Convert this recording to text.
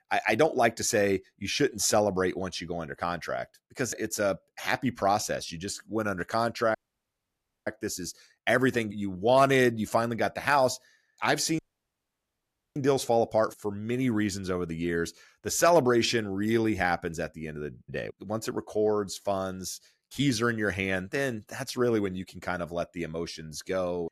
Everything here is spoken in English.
I, I don't like to say you shouldn't celebrate once you go under contract because it's a happy process. You just went under contract. This is everything you wanted. You finally got the house. I've seen deals fall apart for many reasons over the years. The celebration really happens at the end of the day. Once it records, funds, keys are in your hand, then that's really when you can kind of let the emotions go